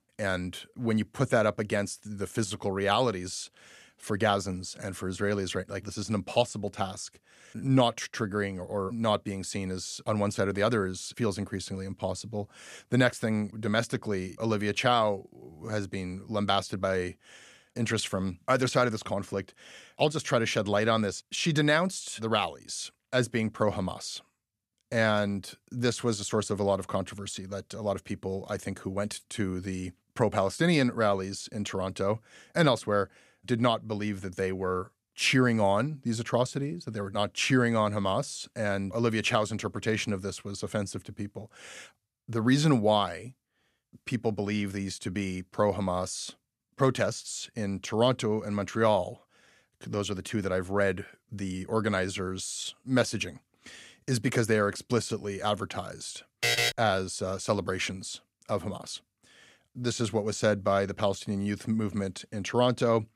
And when you put that up against the physical realities, for Gazans and for Israelis, right? Like this is an impossible task, not tr- triggering or, or not being seen as on one side or the other is feels increasingly impossible. The next thing domestically, Olivia Chow has been lambasted by interest from either side of this conflict. I'll just try to shed light on this. She denounced the rallies as being pro Hamas, and this was a source of a lot of controversy. That a lot of people, I think, who went to the pro Palestinian rallies in Toronto and elsewhere. Did not believe that they were cheering on these atrocities, that they were not cheering on Hamas. And Olivia Chow's interpretation of this was offensive to people. The reason why people believe these to be pro Hamas protests in Toronto and Montreal, those are the two that I've read the organizers' messaging, is because they are explicitly advertised as uh, celebrations of Hamas. This is what was said by the Palestinian Youth Movement in Toronto.